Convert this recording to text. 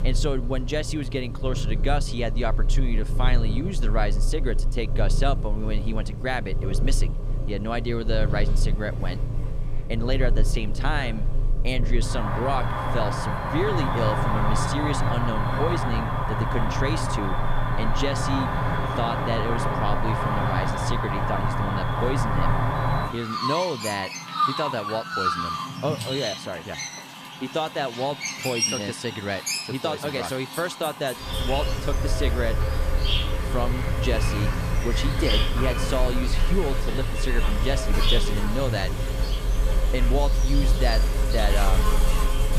And so when Jesse was getting closer to Gus, he had the opportunity to finally use the Ryzen cigarette to take Gus out. But when he went to grab it, it was missing. He had no idea where the Ryzen cigarette went. And later at that same time, Andrea's son Brock fell severely ill from a mysterious, unknown poisoning that they couldn't trace to, and Jesse thought that it was probably from the rise in cigarette. He thought he's the one that poisoned him. He doesn't know that he thought that Walt poisoned him. Oh, oh yeah, sorry. Yeah, he thought that Walt poisoned took him. Took the cigarette. To he thought. Okay, Brock. so he first thought that Walt took the cigarette from Jesse, which he did. He had Saul use fuel to lift the cigarette from Jesse, but Jesse didn't know that, and Walt used that that um